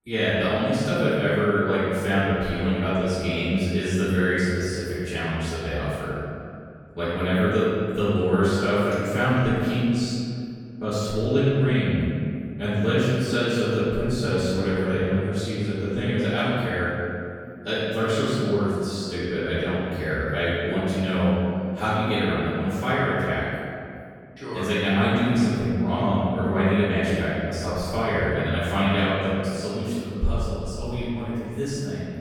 yeah the only stuff i've ever like found appealing about those games is the very specific challenge that they offer like whenever the the lore stuff like you found the king's a uh, swollen ring and legend says of the princess or whatever that you'll never see is that the thing is i don't care uh, dark souls lore is stupid i don't care i want to know how do you get around that one fire attack Sure. It's like, am I doing something wrong, or do I need a magic item that stops fire? And then I find out the solution of the puzzle is, oh, you'd want to do this thing.